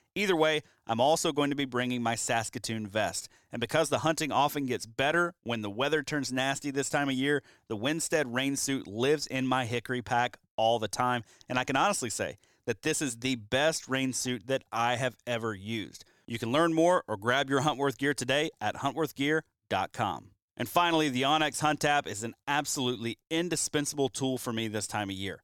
Either way, I'm also going to be bringing my Saskatoon vest. And because the hunting often gets better when the weather turns nasty this time of year, the Winstead rain suit lives in my hickory pack all the time. And I can honestly say that this is the best rain suit that I have ever used. You can learn more or grab your Huntworth gear today at Huntworthgear.com. And finally, the Onyx Hunt app is an absolutely indispensable tool for me this time of year.